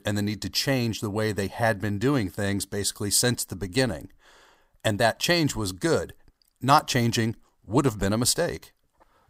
and the need to change the way they had been doing things basically since the beginning. And that change was good. Not changing would have been a mistake.